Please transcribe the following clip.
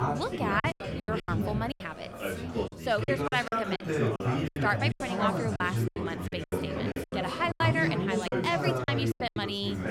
look at your harmful money habits. So, here's what I recommend start by printing off your last two months' bank statements. Get a highlighter and highlight every time you spent money